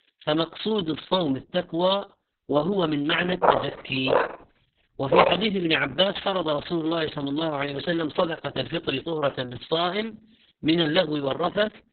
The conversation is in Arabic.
فمقصود الصوم التقوى وهو من معنى التزكي وفي حديث ابن عباس فرض رسول الله صلى الله عليه وسلم صدقه الفطر طهره للصائم من اللغو والرفث